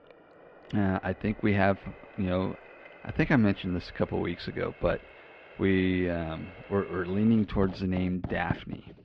I think we have, you know, I think I mentioned this a couple of weeks ago, but we, um, we're um leaning towards the name Daphne.